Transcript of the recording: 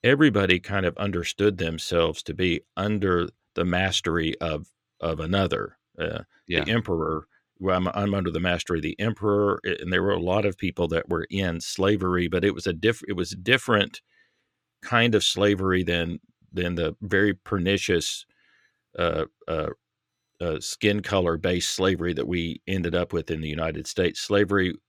everybody kind of understood themselves to be under the mastery of, of another, uh, yeah. the emperor. I'm, I'm under the mastery of the emperor, and there were a lot of people that were in slavery. But it was a different, it was a different kind of slavery than than the very pernicious uh, uh, uh, skin color based slavery that we ended up with in the United States. Slavery